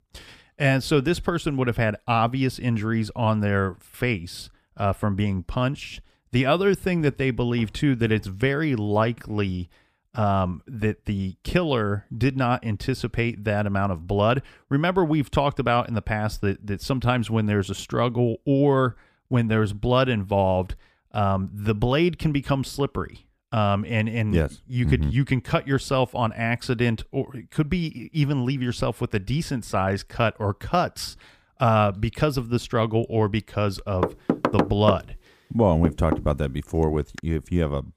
and so this person would have had obvious injuries on their face uh, from being punched. The other thing that they believe too that it's very likely um, that the killer did not anticipate that amount of blood. Remember, we've talked about in the past that, that sometimes when there is a struggle or when there is blood involved, um, the blade can become slippery, um, and and yes. you could mm-hmm. you can cut yourself on accident, or it could be even leave yourself with a decent size cut or cuts uh, because of the struggle or because of the blood. Well, and we've talked about that before. With if you have a